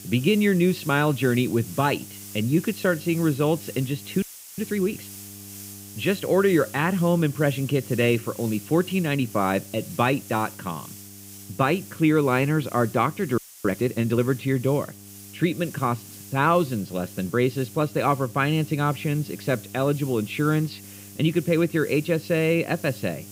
Begin your new smile journey with Bite, and you could start seeing results in just two to three weeks. Just order your at home impression kit today for only $14.95 at bite.com. Bite clear liners are doctor directed and delivered to your door. Treatment costs thousands less than braces, plus, they offer financing options, accept eligible insurance, and you could pay with your HSA, FSA.